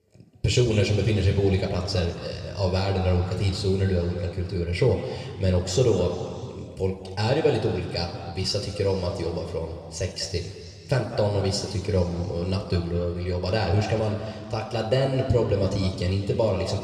personer som befinner sig på olika platser eh, av världen, där olika tidszoner, du har olika kulturer så, men också då folk är ju väldigt olika och vissa tycker om att jobba från sex till och vissa tycker om nattdugler och vill jobba där. Hur ska man tackla den problematiken? Inte bara liksom